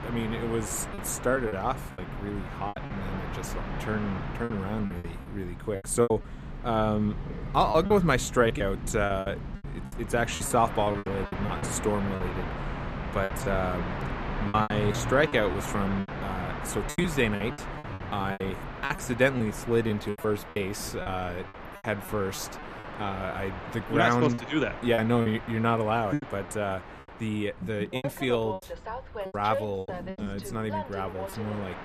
I mean it was it started off like really hot and then it just turned turned around really really quick. So um, I'll, I'll go with my strikeout. Uh, it's it's actually softball related, not storm related, but um, my strikeout was from uh, so Tuesday night I accidentally slid into first base. Uh, head first uh i the ground supposed to do that yeah no you're not allowed but uh the the infield gravel uh, it's not even gravel it's more